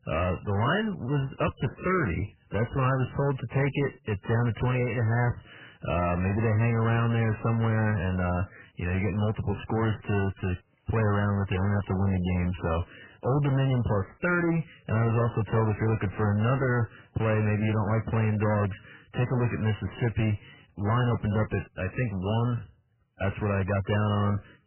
uh, the line was up to 30 that's when I was told to take it. It's down to twenty-eight and a half. Uh, maybe they hang around there somewhere, and uh, you know you're getting multiple scores to, to play around with. It don't even have to win the game. So, Old Dominion plus thirty. And I was also told if you're looking for another play, maybe you don't like playing dogs. Take a look at Mississippi. Line opened up at I think one. That's what I got down on.